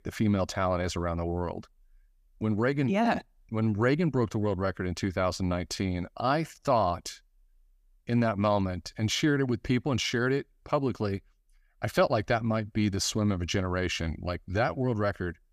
the female talent is around the world. When Reagan, yeah. when Reagan broke the world record in 2019, I thought in that moment and shared it with people and shared it publicly, I felt like that might be the swim of a generation. Like that world record